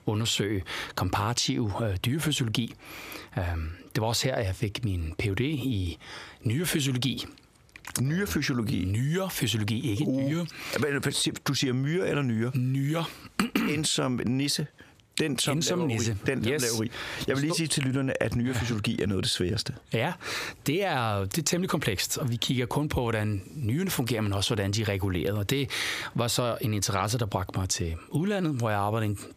undersøge komparativ dyrefysiologi. det var også her, jeg fik min Ph.D. i nyre fysiologi. Nyre fysiologi? Nyre fysiologi, ikke uh. Hvad, Du siger myre eller nyre? Nyre. End som nisse? Den som, den, som laver den, den yes. laveri. Jeg vil lige sige til lytterne, at nyere ja. fysiologi er noget af det sværeste. Ja, det er, det er temmelig komplekst, og vi kigger kun på, hvordan nyrene fungerer, men også hvordan de er reguleret. Og det var så en interesse, der bragte mig til udlandet, hvor jeg arbejdede en